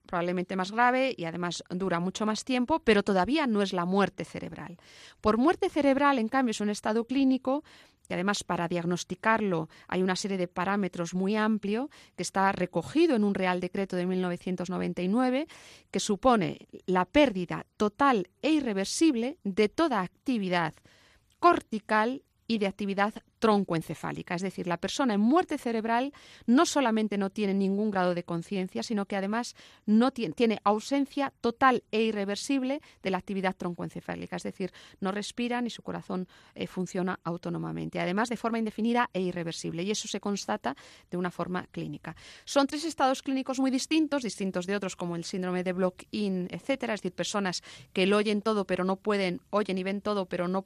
probablemente más grave y además dura mucho más tiempo, pero todavía no es la muerte cerebral. Por muerte cerebral, en cambio, es un estado clínico y además para diagnosticarlo hay una serie de parámetros muy amplio que está recogido en un real decreto de 1999 que supone la pérdida total e irreversible de toda actividad cortical y de actividad Troncoencefálica. Es decir, la persona en muerte cerebral no solamente no tiene ningún grado de conciencia, sino que además no tiene, tiene ausencia total e irreversible de la actividad troncoencefálica. Es decir, no respira ni su corazón eh, funciona autónomamente. Además, de forma indefinida e irreversible. Y eso se constata de una forma clínica. Son tres estados clínicos muy distintos, distintos de otros, como el síndrome de Block-in, etc. Es decir, personas que lo oyen todo, pero no pueden, oyen y ven todo, pero no